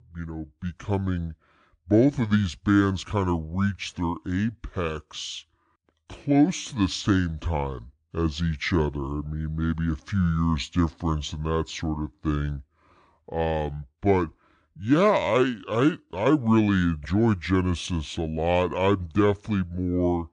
you know becoming both of these bands kind of reach their apex close to the same time as each other. I mean maybe a few years difference and that sort of thing, Um, but yeah, I, I, I really enjoy Genesis a lot. I'm definitely more,